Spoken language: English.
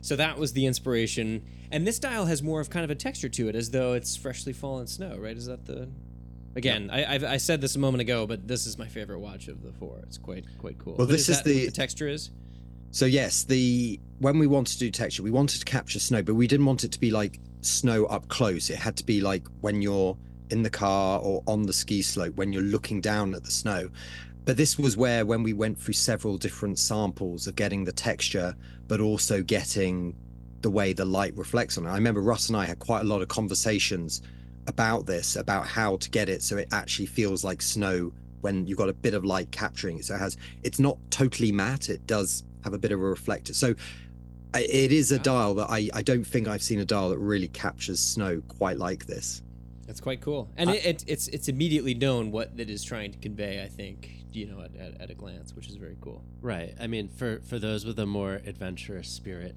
So that was the inspiration, and this dial has more of kind of a texture to it, as though it's freshly fallen snow. Right? Is that the? Again, yep. I I've, I said this a moment ago, but this is my favorite watch of the four. It's quite quite cool. Well, but this is, is the, what the texture is. So yes, the when we wanted to do texture, we wanted to capture snow, but we didn't want it to be like snow up close it had to be like when you're in the car or on the ski slope when you're looking down at the snow but this was where when we went through several different samples of getting the texture but also getting the way the light reflects on it i remember russ and i had quite a lot of conversations about this about how to get it so it actually feels like snow when you've got a bit of light capturing it so it has it's not totally matte it does have a bit of a reflector so I, it is wow. a dial that I I don't think I've seen a dial that really captures snow quite like this. That's quite cool, and I, it, it, it's it's immediately known what that is trying to convey. I think you know at, at, at a glance, which is very cool. Right. I mean, for for those with a more adventurous spirit,